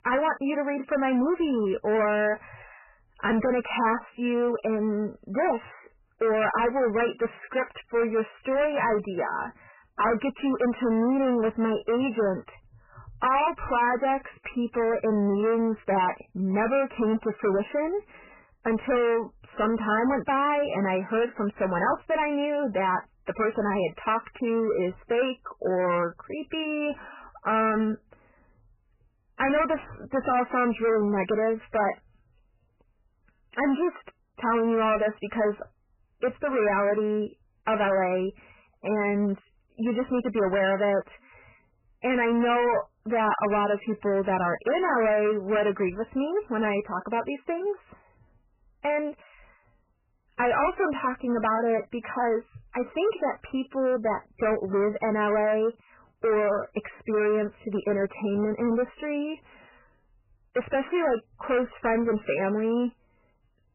I want you to read for my movie, or I'm going to cast you in this, or I will write the script for your story idea. I'll get you into meeting with my agent. All projects, people in meetings that never came to fruition until some time went by and I heard from someone else that I knew that the person I had talked to is fake or creepy. Um I know this this all sounds really negative, but I'm just telling you all this because it's the reality of LA and you just need to be aware of it. And I know that a lot of people that are in LA would agree with me when I talk about these things. And I also am talking about it because I think that people that don't live in LA or experience to the entertainment industry, especially like close friends and family,